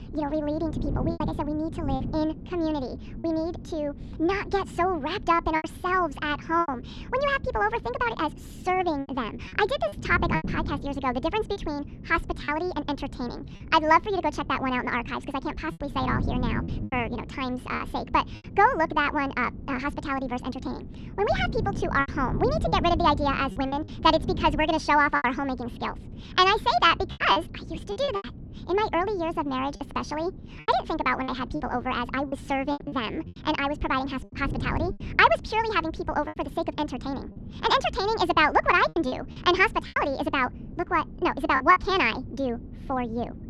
you know relating to people we like i said we need to live in community we need to not get so wrapped up in ourselves at home when you have people over think about it as serving them i did this topic on a podcast years ago the difference between hospitality and entertaining I'd love for you to go check that one out in the archives because I can't possibly say it all here now, for you know times' uh, sake. But go look that one up: uh, hospitality versus entertaining. When we have people to our home, we need to get rid of the idea, as women, that it's because we're going to show off all our homemaking skills. And I say that because I used to do that in my early years of marriage, especially. I didn't think about when I had people over as I was serving them and I was providing hosp- hospitality. I was purely having people over for the sake of entertaining. And entertaining is about, look what I can do. And hospitality is about, look what, no, is about what can I do for you.